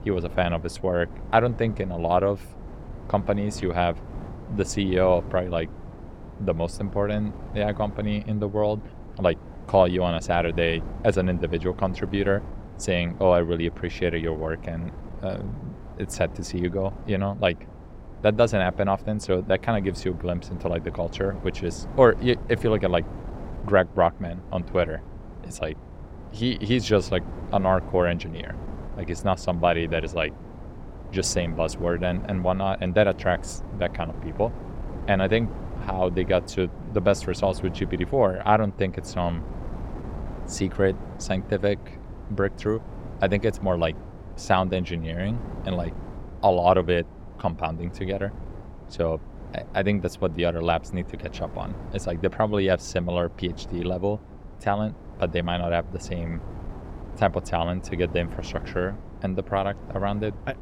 he was a fan of his work. I don't think in a lot of companies you have the CEO of probably like the most important AI company in the world, like call you on a Saturday as an individual contributor saying, oh, I really appreciated your work and uh, it's sad to see you go, you know, like. That doesn't happen often, so that kind of gives you a glimpse into like the culture, which is, or if you look at like Greg Brockman on Twitter, it's like he he's just like an hardcore engineer, like it's not somebody that is like just saying buzzword and and whatnot, and that attracts that kind of people. And I think how they got to the best results with GPT four, I don't think it's some secret scientific breakthrough. I think it's more like sound engineering and like a lot of it. Compounding together, so I think that's what the other labs need to catch up on. It's like they probably have similar PhD level talent, but they might not have the same type of talent to get the infrastructure and the product around it. I, I,